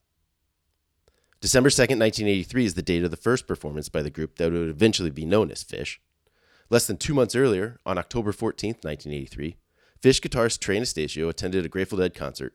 december 2nd, 1983 is the date of the first performance by the group that would eventually be known as fish. less than two months earlier, on october 14th, 1983, Fish guitarist Trey Anastasio attended a Grateful Dead concert